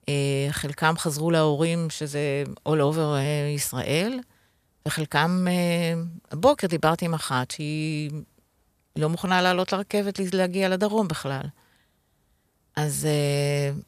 חלקם חזרו להורים, שזה all over ישראל, וחלקם... הבוקר דיברתי עם אחת שהיא לא מוכנה לעלות לרכבת להגיע לדרום בכלל. אז,